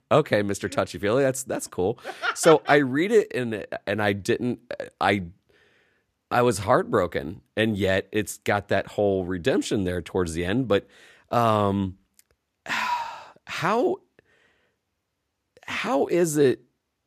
OK, Mr. Touchy Feely, that's, that's cool. So I read it and, and I didn't, I, I was heartbroken. And yet it's got that whole redemption there towards the end. But um, how. How is it